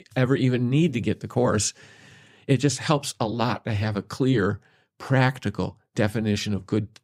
ever even need to get the course. it just helps a lot to have a clear, practical definition of good